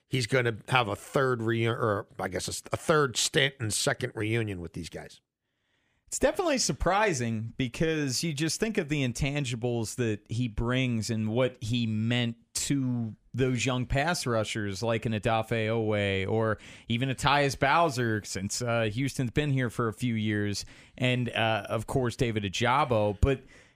he's going to have a third reunion or I guess a, a third stint and second reunion with these guys. It's definitely surprising because you just think of the intangibles that he brings and what he meant to those young pass rushers like an Adafe Owe or even a Tyus Bowser since uh, Houston's been here for a few years. And, uh, of course, David Ajabo. But,